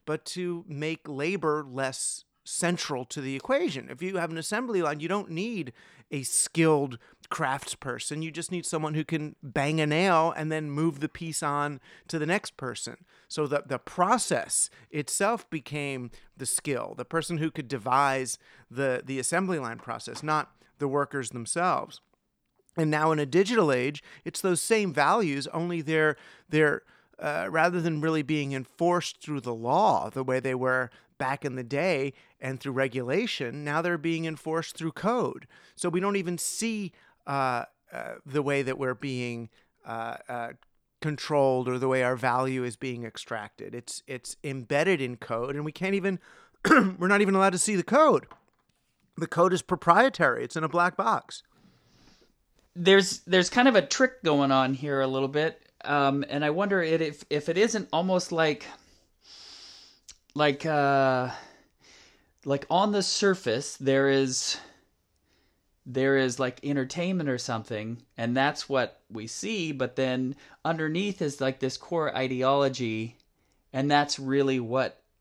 but to make labor less central to the equation. If you have an assembly line, you don't need a skilled craftsperson. You just need someone who can bang a nail and then move the piece on to the next person. So the, the process itself became the skill, the person who could devise the, the assembly line process, not the workers themselves. And now in a digital age, it's those same values, only they're, they're uh, rather than really being enforced through the law the way they were back in the day and through regulation, now they're being enforced through code. So we don't even see uh, uh, the way that we're being uh, uh, controlled or the way our value is being extracted. It's, it's embedded in code, and we can't even, we're not even allowed to see the code. The code is proprietary, it's in a black box. There's, there's kind of a trick going on here a little bit um and i wonder if if it isn't almost like like uh like on the surface there is there is like entertainment or something and that's what we see but then underneath is like this core ideology and that's really what